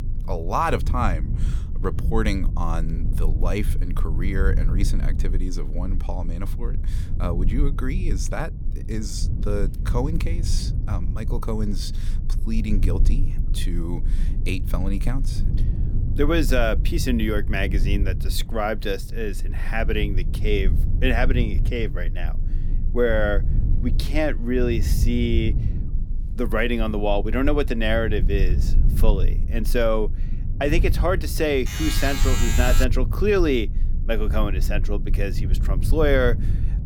a lot of time reporting on the life and career and recent activities of one paul manafort, uh, would you agree is that is the cohen case um, michael cohen's pleading guilty to eight felony counts? there was a piece in new york magazine that described us as inhabiting the cave, inhabiting a cave right now, where we can't really see the writing on the wall we don't know what the narrative is fully and so i think it's hard to say who's central who's not central clearly michael cohen is central because he was trump's lawyer